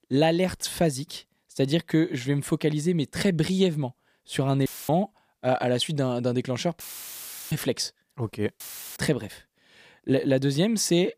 l'alerte phasique c'est-à-dire que je vais me focaliser mais très brièvement sur un élément à, à la suite d'un, d'un déclencheur par réflexe ok être très bref L- la deuxième c'est